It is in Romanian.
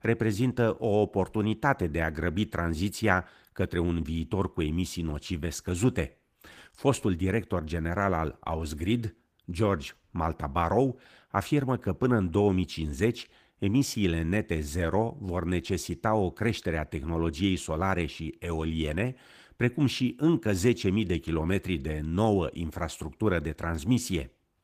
reprezintă o oportunitate de a grăbi tranziția către un viitor cu emisii nocive scăzute. Fostul director general al Ausgrid, George Maltabarou, afirmă că până în 2050 Emisiile nete zero vor necesita o creștere a tehnologiei solare și eoliene, precum și încă 10.000 de kilometri de nouă infrastructură de transmisie.